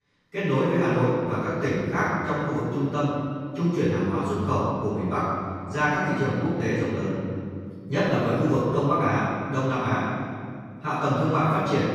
kết nối với hà nội và các tỉnh khác trong khu vực trung tâm trung chuyển hàng hóa xuất khẩu của miền bắc ra các thị trường quốc tế rộng lớn nhất là với khu vực đông bắc á đông nam á hạ tầng thương mại phát triển